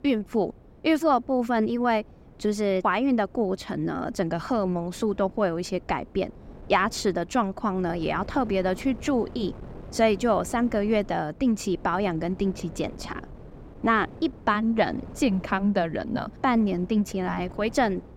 孕妇，孕妇的部分，因为就是怀孕的过程呢，整个荷尔蒙素都会有一些改变，牙齿的状况呢也要特别的去注意，所以就有三个月的定期保养跟定期检查。那一般人健康的人呢，半年定期来回诊